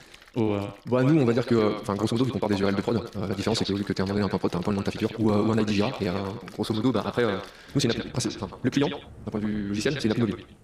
au euh, bah nous on va dire que enfin euh, grosso modo vu qu'on part des URL de prod euh, la différence c'est que au lieu que tu à un moment donné un point prod as un point le nom de ta feature ou, euh, ou un ID gira et euh, grosso modo bah après euh, nous c'est une appli enfin le client d'un point de vue logiciel c'est une appli mobile